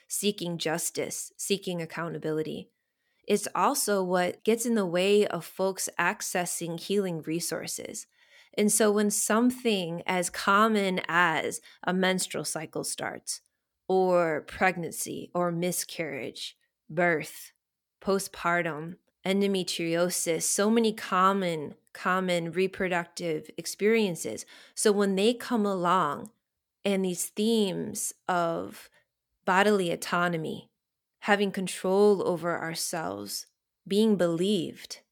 seeking justice, seeking accountability. It's also what gets in the way of folks accessing healing resources. And so, when something as common as a menstrual cycle starts, or pregnancy, or miscarriage, birth, postpartum, endometriosis, so many common, common reproductive experiences. So, when they come along and these themes of bodily autonomy, Having control over ourselves, being believed,